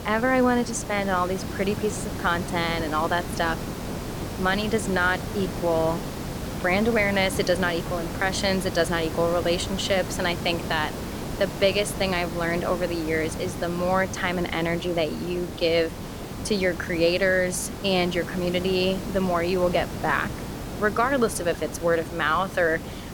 I wanted to spend on all these pretty pieces of content and all that stuff. Money does not equal brand awareness. It does not equal impressions. It does not equal relationships. And I think that the biggest thing I've learned over the years is the more time and energy that you give to your creators and your community, the more you will get back. Regardless of if it's word of mouth or